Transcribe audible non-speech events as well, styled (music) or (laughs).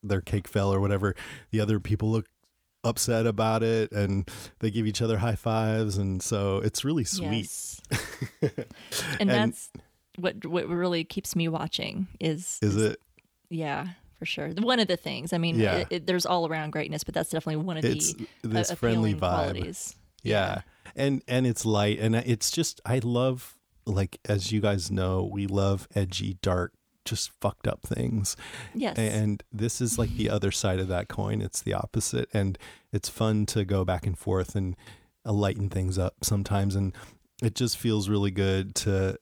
their cake fell or whatever, the other people look upset about it and they give each other high fives. And so it's really sweet. Yes. (laughs) and, and that's what what really keeps me watching Is is, is it? Yeah. Sure, one of the things. I mean, yeah. it, it, there's all around greatness, but that's definitely one of it's the. This a, friendly vibe. Qualities. Yeah. yeah, and and it's light, and it's just I love like as you guys know, we love edgy, dark, just fucked up things. Yes. And this is like (laughs) the other side of that coin. It's the opposite, and it's fun to go back and forth and lighten things up sometimes, and it just feels really good to.